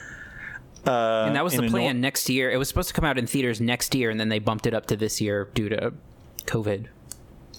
and that was the plan no- next year it was supposed to come out in theaters next year and then they bumped it up to this year due to covid